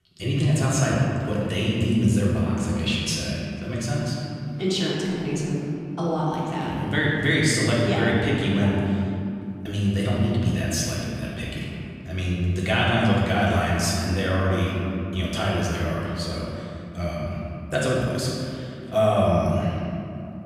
anything that's outside what they deem as their box, I guess mm-hmm. you'd say. Does that make sense? Insurance companies are a lot like that. And they're very very selective, yeah. very picky when yep. I mean they don't need to be that selective, that picky. I mean, the guidelines are the guidelines and they're already, you know, tight as they are. So um, that's overlays, um,